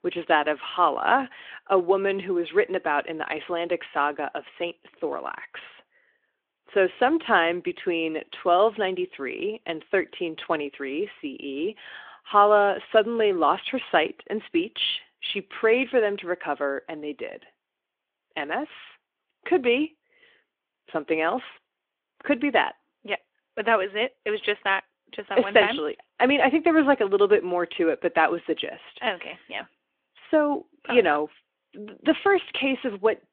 which is that of Hala, a woman who was written about in the Icelandic saga of Saint Thorlax. So, sometime between twelve ninety three and thirteen twenty three C.E., Hala suddenly lost her sight and speech. She prayed for them to recover, and they did. MS could be something else. Could be that. Yeah, but that was it. It was just that. Just that. Essentially. one Essentially, I mean, I think there was like a little bit more to it, but that was the gist. Okay, yeah. So oh, you know. Yeah. The first case of what